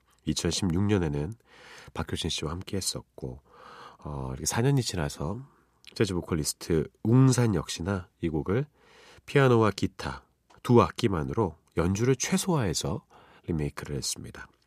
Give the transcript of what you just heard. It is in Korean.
2016년에는 박효신 씨와 함께했었고 어, 이렇게 4년이 지나서 재즈 보컬리스트 웅산 역시나 이 곡을 피아노와 기타 두 악기만으로 연주를 최소화해서 리메이크를 했습니다.